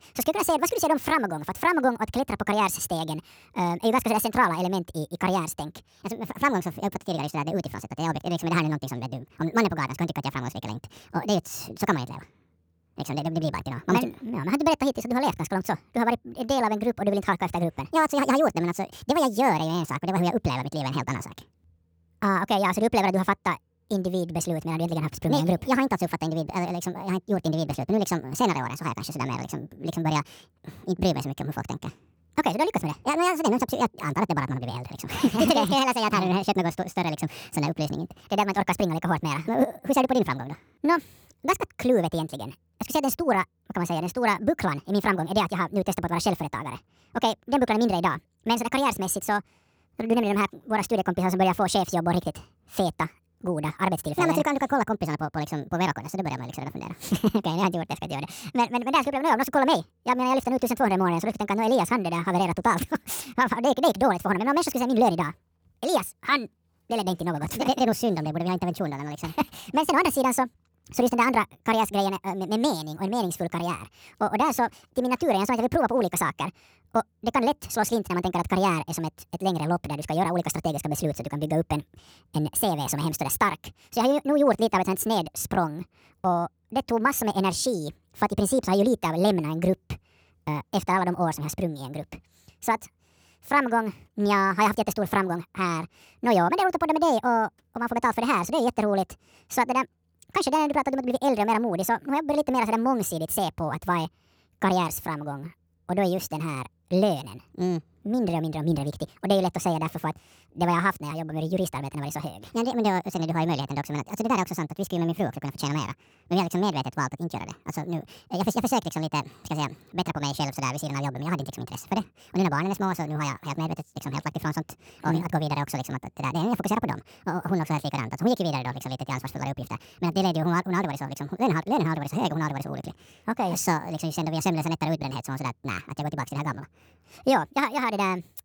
så skulle jag kunna säga, vad skulle du säga om framgång? För att framgång och att klättra på karriärsstegen uh, – är ju ganska centrala element i, i karriärstänk. Alltså, fr- framgång, så, jag uppfattade tidigare just det där det utifrån sig, att det är utifrån sett. Liksom, är det här nu något som... Är du, om man är på gatan skulle tycka att jag är framgångsrik eller inte. Och det är ju ett, så kan man ju inte leva. Liksom, det, det, det blir bara inte något. You know. Men har inte ju... ja, du berättat hittills att du har levt ganska långt så? Du har varit en del av en grupp och du vill inte halka efter gruppen. Ja, alltså, jag, jag har gjort det, men alltså, det vad jag gör är ju en sak. Och det var hur jag upplever mitt liv är en helt annan sak. Ah, Okej, okay, ja, så alltså, du upplever att du har fattat individbeslut – medan du egentligen har sprungit i en grupp? Nej, alltså eller, eller liksom, jag har inte gjort individbeslut. Men nu liksom senare åren så har jag kanske liksom, liksom börjat inte bry mig så mycket om hur folk tänker. Okej, så du har lyckats med det? Ja, no, ja så det är psy- jag antar att det är bara att man har blivit äldre. Liksom. det det, jag ska säga att här har det här skett något st- större, liksom, upplysning. Det är det att man inte orkar springa lika hårt mera. Men, h- hur ser du på din framgång då? Nå, no, ganska kluvet egentligen. Jag skulle säga att den stora, stora bucklan i min framgång är det att jag har nu testat på att vara självföretagare. Okej, okay, den bucklan är mindre idag. Men så där karriärsmässigt karriärmässigt så du nämnde de här våra studiekompisar som börjar få chefsjobb och riktigt feta, goda arbetstillfällen. Nej, men så du, kan, du kan kolla kompisarna på, på, liksom, på Veracone, Så då börjar man ju liksom redan fundera. Okej, okay, jag har inte gjort det, jag ska inte göra det. Men, men, men det jag skulle uppleva, om Nå, ja, någon ska kolla mig. Jag menar, jag lyfter nu 1200 i så du skulle tänka att Elias han det där havererat totalt. det, gick, det gick dåligt för honom. Men menar, om människan skulle säga min lön idag. Elias, han... Det inte något gott. Det, det, det är nog synd om det. Borde vi ha intervention då? Liksom. Men sen å andra sidan så är det just den där andra karriärsgrejen med, med mening och en meningsfull karriär. Och, och där så Till min natur är jag sådan att jag vill prova på olika saker. Och Det kan lätt slå slint när man tänker att karriär är som ett, ett längre lopp där du ska göra olika strategiska beslut så att du kan bygga upp en en CV som är hemskt och där stark. Så jag har ju nog gjort lite av ett sådant snedsprång och det tog massor med energi för att i princip så har jag ju lite av lämna en grupp efter alla de år som jag har sprungit i en grupp. Så att framgång? Ja har jag haft jättestor framgång här? No, ja, men det är roligt att podda med dig och, och man får betalt för det här så det är jätteroligt. Så att det där Kanske när du pratade om att du blivit äldre och mera modig. Så nu har jag börjat lite mera mångsidigt se på att vad är karriärsframgång? Och då är just den här lönen mm. mindre och mindre och mindre viktig. Och det är ju lätt att säga därför för att det var jag har haft när jag jobbat med juristarbeten har varit så hög. Ja, det, men då, sen du har ju möjligheten då också. Men att, alltså det där är också sant att vi skulle ju med min fru också kunna förtjäna mera. Men vi har liksom medvetet valt att inte göra det. Alltså nu, jag för, jag försökte liksom lite bättra på mig själv, sådär, vid sidan av jobbet. Men jag hade inte liksom intresse för det. Och nu när barnen är små, så nu har jag helt medvetet liksom helt lagt ifrån sånt. Och mm. att gå vidare också. Liksom, att, att det, där, det är när jag fokuserar på dem. Och, och, och hon också, helt likadant. Alltså hon gick ju vidare då, liksom lite till ansvarsfullare uppgifter. Men att det ledde ju, hon, var, hon har aldrig varit så... Liksom, Lönen lön, lön har aldrig varit så hög och hon har aldrig varit så olycklig. Okay. Så so, liksom just sänd via sömlösa nätter och utbrändhet så so var hon sådär so att nej, att jag går tillbaka till det här gamla. Ja, jag jag har det där